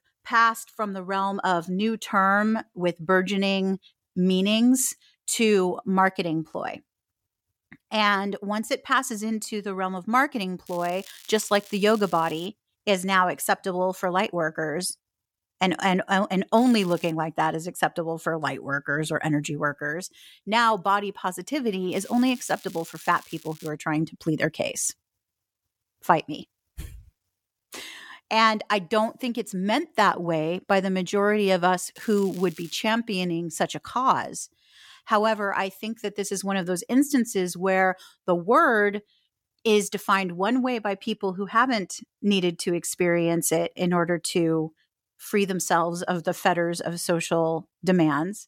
passed from the realm of new term with burgeoning meanings to marketing ploy. And once it passes into the realm of marketing ploy just like the yoga body is now acceptable for light workers and, and, and only looking like that is acceptable for light workers or energy workers. Now, body positivity is only acceptable for fat people who are trying to plead their case. Fight me. And I don't think it's meant that way by the majority of us who would be championing such a cause. However, I think that this is one of those instances where the word is defined one way by people who haven't needed to experience it in order to. Free themselves of the fetters of social demands.